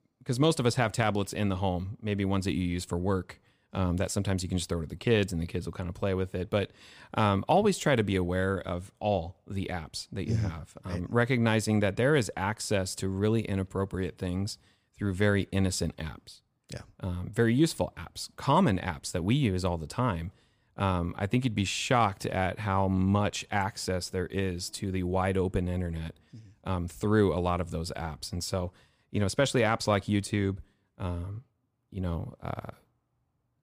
because most of us have tablets in the home, maybe ones that you use for work um, that sometimes you can just throw to the kids and the kids will kind of play with it. But um, always try to be aware of all the apps that you yeah. have, um, right. recognizing that there is access to really inappropriate things through very innocent apps, yeah. um, very useful apps, common apps that we use all the time. Um, i think you'd be shocked at how much access there is to the wide open internet mm-hmm. um, through a lot of those apps and so you know especially apps like youtube um, you know uh,